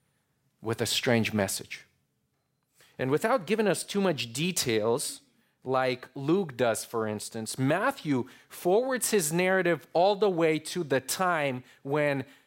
with a strange message and without giving us too much details like Luke does for instance Matthew forwards his narrative all the way to the time when